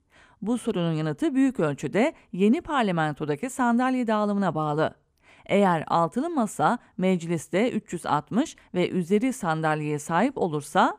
Bu sorunun yanıtı büyük ölçüde yeni parlamentodaki sandalye dağılımına bağlı. Eğer altılı masa mecliste 360 ve üzeri sandalyeye sahip olursa